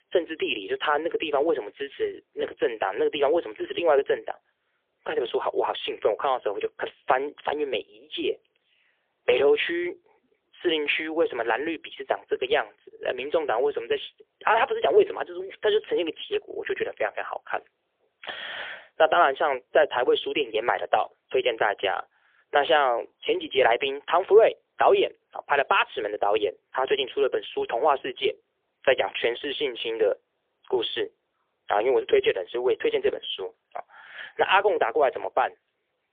政治地理就他那个地方为什么支持那个政党，那个地方为什么支持另外一个政党。看这本书好，我好兴奋，我看到时候我就开始翻翻阅每一页。北投区、司令区为什么蓝绿比是长这个样子？呃，民众党为什么在啊？他不是讲为什么，他就是他就呈现一个结果，我就觉得非常非常好看。那当然，像在台湾书店也买得到，推荐大家。那像前几节来宾唐福瑞导演啊，拍了《八尺门》的导演，他最近出了本书《童话世界》，在讲全是性侵的故事啊。因为我是推荐人，所以我也推荐这本书啊。那阿贡打过来怎么办？